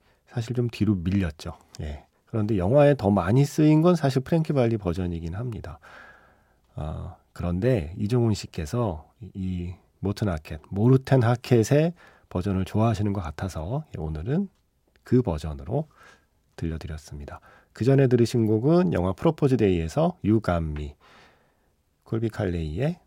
사실 좀 뒤로 밀렸죠. 예. 그런데 영화에 더 많이 쓰인 건 사실 프랭키 발리 버전이긴 합니다. 어, 그런데 이종훈 씨께서 이모튼하켓 이 모르텐 하켓의 버전을 좋아하시는 것 같아서 오늘은 그 버전으로 들려드렸습니다. 그전에 들으신 곡은 영화 프로포즈데이에서 유감미, 콜비칼레이의